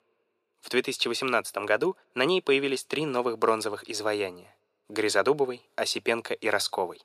В 2018 году на ней появились три новых бронзовых изваяния — Грязодубовой, Осипенко и Росковой.